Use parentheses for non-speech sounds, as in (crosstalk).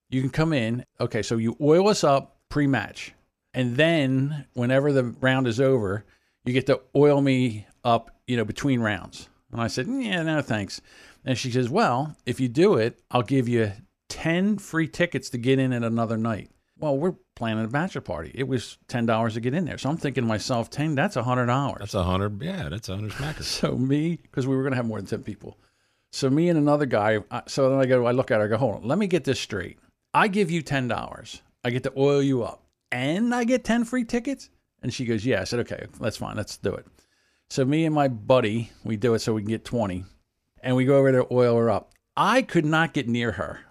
you can come in. Okay, so you oil us up pre-match, and then whenever the round is over, you get to oil me." up you know between rounds and i said mm, yeah no thanks and she says well if you do it i'll give you 10 free tickets to get in at another night well we're planning a bachelor party it was $10 to get in there so i'm thinking to myself 10 that's, $100. that's $100 that's a hundred yeah that's a hundred (laughs) so me because we were going to have more than 10 people so me and another guy I, so then i go i look at her I go hold on let me get this straight i give you $10 i get to oil you up and i get 10 free tickets and she goes yeah i said okay that's fine let's do it so me and my buddy, we do it so we can get 20, and we go over to oil her up. I could not get near her.